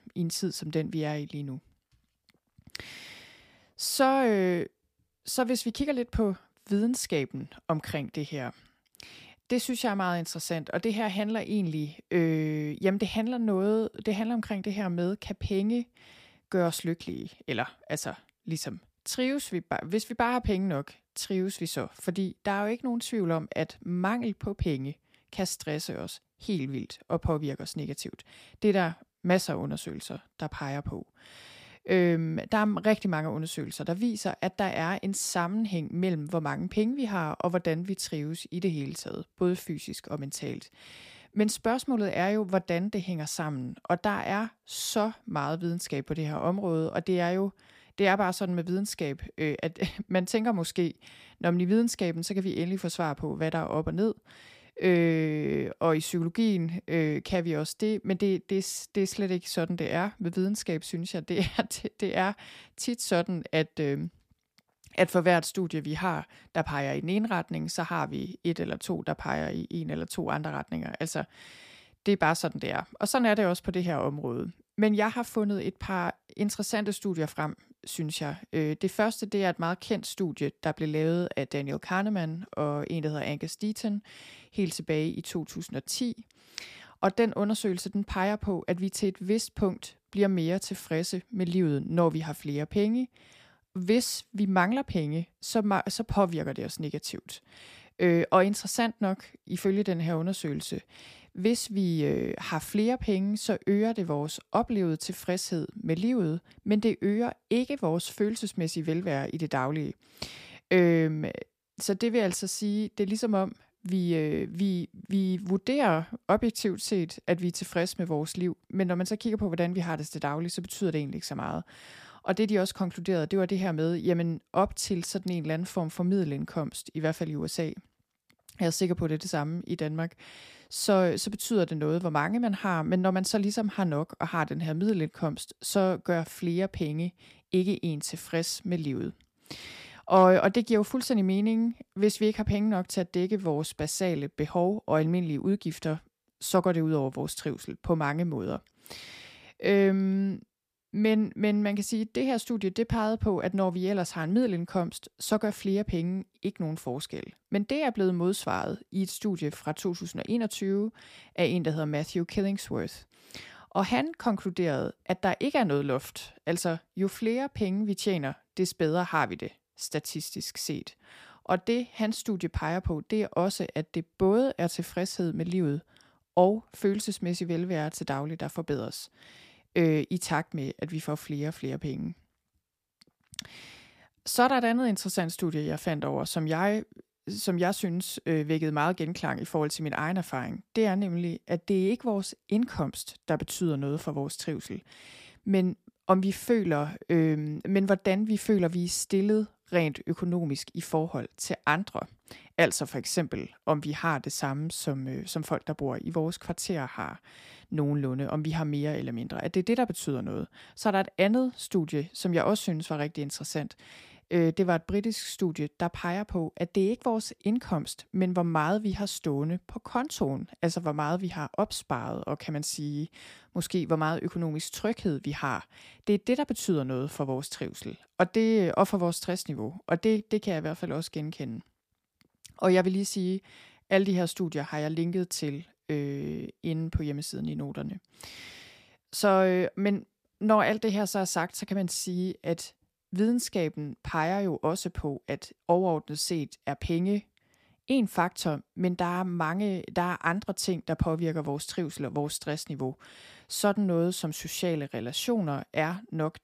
i en tid som den, vi er i lige nu. Så, øh, så hvis vi kigger lidt på videnskaben omkring det her, det synes jeg er meget interessant, og det her handler egentlig, øh, jamen det handler noget, det handler omkring det her med, kan penge gøre os lykkelige, eller altså ligesom, trives vi bare, hvis vi bare har penge nok, trives vi så, fordi der er jo ikke nogen tvivl om, at mangel på penge kan stresse os helt vildt og påvirke os negativt. Det er der masser af undersøgelser, der peger på der er rigtig mange undersøgelser, der viser, at der er en sammenhæng mellem hvor mange penge vi har og hvordan vi trives i det hele taget, både fysisk og mentalt. Men spørgsmålet er jo, hvordan det hænger sammen, og der er så meget videnskab på det her område, og det er jo det er bare sådan med videnskab, at man tænker måske, når man i videnskaben, så kan vi endelig få svar på, hvad der er op og ned. Øh, og i psykologien øh, kan vi også det, men det, det, det er slet ikke sådan, det er. Med videnskab, synes jeg, det er, det, det er tit sådan, at, øh, at for hvert studie, vi har, der peger i den ene retning, så har vi et eller to, der peger i en eller to andre retninger. Altså, det er bare sådan, det er. Og sådan er det også på det her område. Men jeg har fundet et par interessante studier frem, synes jeg. Det første det er et meget kendt studie, der blev lavet af Daniel Kahneman og en, der hedder Angus Deaton, helt tilbage i 2010. Og den undersøgelse den peger på, at vi til et vist punkt bliver mere tilfredse med livet, når vi har flere penge. Hvis vi mangler penge, så påvirker det os negativt. Og interessant nok, ifølge den her undersøgelse, hvis vi øh, har flere penge, så øger det vores oplevede tilfredshed med livet, men det øger ikke vores følelsesmæssige velvære i det daglige. Øhm, så det vil altså sige, det er ligesom om, vi, øh, vi, vi vurderer objektivt set, at vi er tilfredse med vores liv, men når man så kigger på, hvordan vi har det til daglige, så betyder det egentlig ikke så meget. Og det de også konkluderede, det var det her med, jamen op til sådan en eller anden form for middelindkomst, i hvert fald i USA, jeg er sikker på, at det er det samme i Danmark, så, så betyder det noget, hvor mange man har. Men når man så ligesom har nok og har den her middelindkomst, så gør flere penge ikke en tilfreds med livet. Og, og det giver jo fuldstændig mening, hvis vi ikke har penge nok til at dække vores basale behov og almindelige udgifter, så går det ud over vores trivsel på mange måder. Øhm men, men man kan sige, at det her studie det pegede på, at når vi ellers har en middelindkomst, så gør flere penge ikke nogen forskel. Men det er blevet modsvaret i et studie fra 2021 af en, der hedder Matthew Killingsworth. Og han konkluderede, at der ikke er noget luft. Altså, jo flere penge vi tjener, des bedre har vi det, statistisk set. Og det, hans studie peger på, det er også, at det både er tilfredshed med livet og følelsesmæssig velvære til dagligt, der forbedres. I takt med, at vi får flere og flere penge. Så er der et andet interessant studie, jeg fandt over, som jeg, som jeg synes, øh, vækket meget genklang i forhold til min egen erfaring. Det er nemlig, at det er ikke vores indkomst, der betyder noget for vores trivsel, men om vi føler, øh, men hvordan vi føler, vi er stillet rent økonomisk i forhold til andre. Altså for eksempel om vi har det samme, som som folk, der bor i vores kvarter har nogenlunde, om vi har mere eller mindre. At det er det, der betyder noget. Så er der et andet studie, som jeg også synes var rigtig interessant. Det var et britisk studie, der peger på, at det ikke er vores indkomst, men hvor meget vi har stående på kontoen, altså hvor meget vi har opsparet, og kan man sige, måske hvor meget økonomisk tryghed vi har. Det er det, der betyder noget for vores trivsel og, det, og for vores stressniveau. Og det, det kan jeg i hvert fald også genkende og jeg vil lige sige at alle de her studier har jeg linket til øh, inde på hjemmesiden i noterne. Så øh, men når alt det her så er sagt, så kan man sige at videnskaben peger jo også på at overordnet set er penge en faktor, men der er mange, der er andre ting, der påvirker vores trivsel og vores stressniveau. Sådan noget som sociale relationer er nok